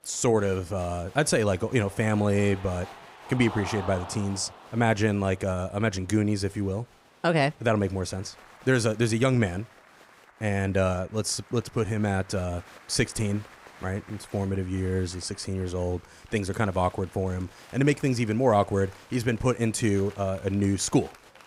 Sort of, uh, I'd say like you know, family, but can be appreciated by the teens. Imagine like, uh, imagine Goonies, if you will. Okay, that'll make more sense. There's a there's a young man, and uh, let's let's put him at uh, sixteen, right? It's formative years. He's sixteen years old. Things are kind of awkward for him, and to make things even more awkward, he's been put into uh, a new school.